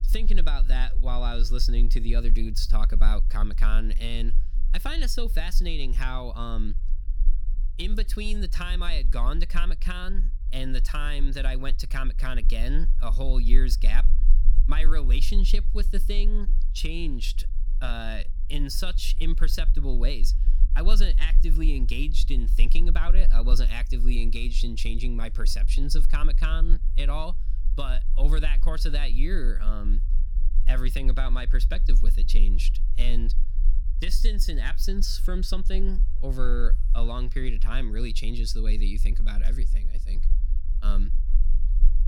thinking about that while i was listening to the other dudes talk about comic con and i find it so fascinating how um in between the time i had gone to comic con and the time that i went to comic con again a whole year's gap my relationship with the thing changed uh in such imperceptible ways. I wasn't actively engaged in thinking about it. I wasn't actively engaged in changing my perceptions of Comic Con at all. But over that course of that year, um, everything about my perspective with it changed. And distance and absence from something over a long period of time really changes the way that you think about everything, I think. Um,